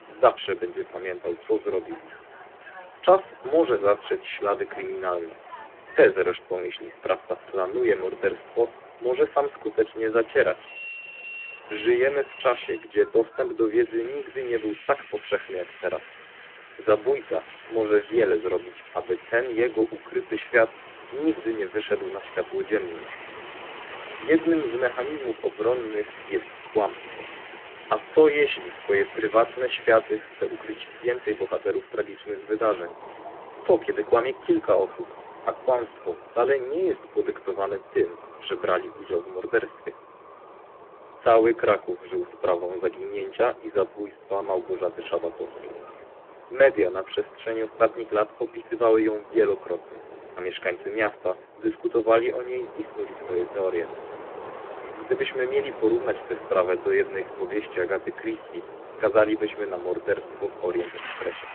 zawsze będzie pamiętał, co zrobił. Czas może zatrzeć ślady kryminalne. Te zresztą, jeśli sprawca planuje morderstwo. Może sam skutecznie zacierać. Żyjemy w czasie, gdzie dostęp do wiedzy nigdy nie był tak powszechny jak teraz. Zabójca może wiele zrobić, aby ten jego ukryty świat nigdy nie wyszedł na światło dzienne. Jednym z mechanizmów obronnych jest kłamstwo. A co jeśli swoje prywatne światy chce ukryć więcej bohaterów tragicznych wydarzeń? Co, kiedy kłamie kilka osób? A kłamstwo wcale nie jest podyktowane tym, że brali udział w morderstwie. Cały Kraków żył sprawą zaginięcia i zabójstwa Małgorzaty Szabatowskiej. Media na przestrzeni ostatnich lat opisywały ją wielokrotnie, a mieszkańcy miasta dyskutowali o niej i snuli swoje teorie. Gdybyśmy mieli porównać tę sprawę do jednej z powieści Agaty Christie, wskazalibyśmy na morderstwo w Orient Expressie.